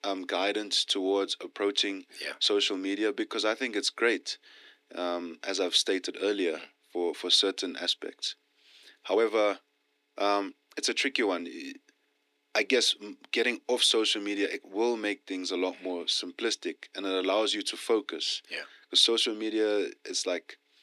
um, guidance towards approaching yeah. social media because I think it's great, um, as I've stated earlier, mm-hmm. for, for certain aspects. However, um, it's a tricky one. I guess getting off social media it will make things a lot more simplistic, and it allows you to focus. Yeah, because social media is like,